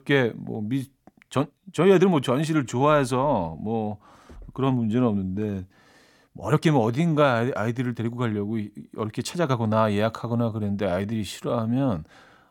뭐미전 저희 애들 뭐 전시를 좋아해서 뭐 그런 문제는 없는데 뭐 어렵게 뭐 어딘가 아이들을 데리고 가려고 어렵게 찾아가거나 예약하거나 그랬는데 아이들이 싫어하면